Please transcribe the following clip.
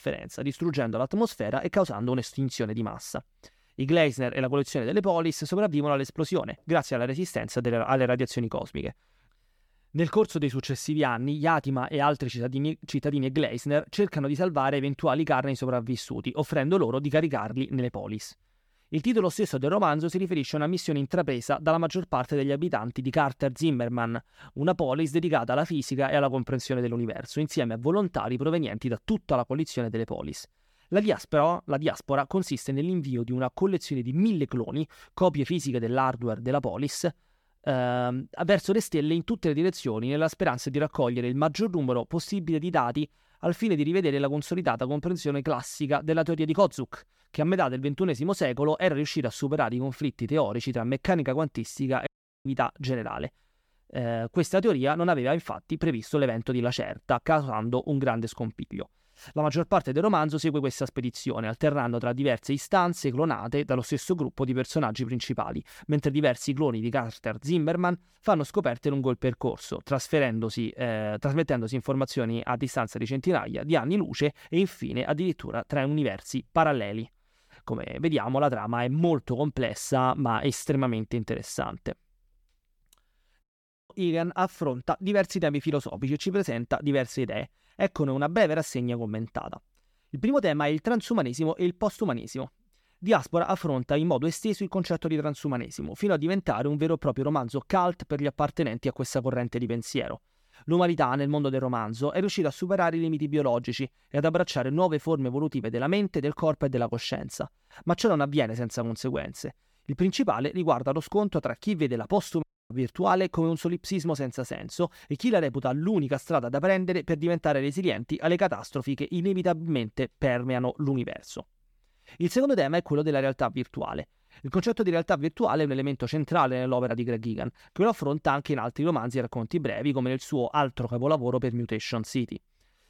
distruggendo l'atmosfera e causando un'estinzione di massa. I Gleisner e la collezione delle polis sopravvivono all'esplosione, grazie alla resistenza delle, alle radiazioni cosmiche. Nel corso dei successivi anni, Yatima e altri cittadini, cittadini e Gleisner cercano di salvare eventuali carne sopravvissuti, offrendo loro di caricarli nelle polis. Il titolo stesso del romanzo si riferisce a una missione intrapresa dalla maggior parte degli abitanti di Carter Zimmerman, una polis dedicata alla fisica e alla comprensione dell'universo, insieme a volontari provenienti da tutta la coalizione delle polis. La diaspora, la diaspora consiste nell'invio di una collezione di mille cloni, copie fisiche dell'hardware della polis, eh, verso le stelle in tutte le direzioni, nella speranza di raccogliere il maggior numero possibile di dati al fine di rivedere la consolidata comprensione classica della teoria di Kozuk che a metà del XXI secolo era riuscita a superare i conflitti teorici tra meccanica quantistica e relatività generale. Eh, questa teoria non aveva infatti previsto l'evento di Lacerta, causando un grande scompiglio. La maggior parte del romanzo segue questa spedizione, alternando tra diverse istanze clonate dallo stesso gruppo di personaggi principali, mentre diversi cloni di Carter Zimmerman fanno scoperte lungo il percorso, eh, trasmettendosi informazioni a distanza di centinaia di anni luce e infine addirittura tra universi paralleli. Come vediamo la trama è molto complessa ma estremamente interessante. Irene affronta diversi temi filosofici e ci presenta diverse idee. Eccone una breve rassegna commentata. Il primo tema è il transumanesimo e il postumanesimo. Diaspora affronta in modo esteso il concetto di transumanesimo, fino a diventare un vero e proprio romanzo cult per gli appartenenti a questa corrente di pensiero. L'umanità nel mondo del romanzo è riuscita a superare i limiti biologici e ad abbracciare nuove forme evolutive della mente, del corpo e della coscienza. Ma ciò non avviene senza conseguenze. Il principale riguarda lo scontro tra chi vede la postumanità virtuale come un solipsismo senza senso e chi la reputa l'unica strada da prendere per diventare resilienti alle catastrofi che inevitabilmente permeano l'universo. Il secondo tema è quello della realtà virtuale. Il concetto di realtà virtuale è un elemento centrale nell'opera di Greg Egan, che lo affronta anche in altri romanzi e racconti brevi, come nel suo altro capolavoro per Mutation City.